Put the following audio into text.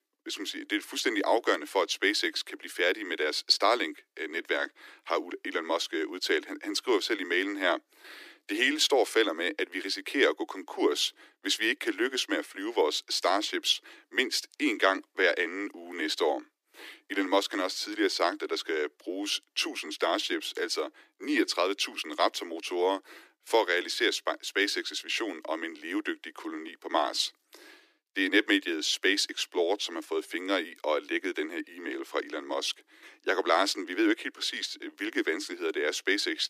jeg skal sige, det er fuldstændig afgørende for, at SpaceX kan blive færdig med deres Starlink-netværk, har Elon Musk udtalt. Han, han skriver selv i mailen her, det hele står og falder med, at vi risikerer at gå konkurs, hvis vi ikke kan lykkes med at flyve vores Starships mindst én gang hver anden uge næste år. Elon Musk har også tidligere sagt, at der skal bruges 1000 Starships, altså 39.000 Raptor-motorer, for at realisere SpaceX's vision om en levedygtig koloni på Mars. Det er netmediet Space Explored, som har fået fingre i og lægget den her e-mail fra Elon Musk. Jacob Larsen, vi ved jo ikke helt præcis, hvilke vanskeligheder det er, SpaceX